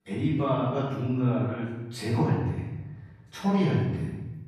에이바가 누군가를 제거할 때, 처리할 때,